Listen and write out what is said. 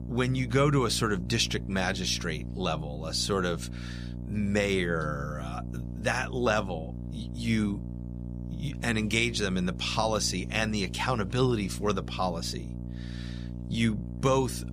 when you go to a sort of district magistrate level a sort of mayor uh, that level you, you and engage them in the policy and the accountability for the policy you both